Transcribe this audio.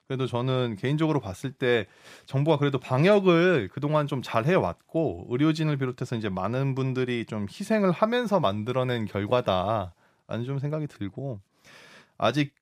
그래도 저는 개인적으로 봤을 때 정부가 그래도 방역을 그동안 좀잘해 왔고 의료진을 비롯해서 이제 많은 분들이 좀 희생을 하면서 만들어 낸 결과다. 아니 좀 생각이 들고 아직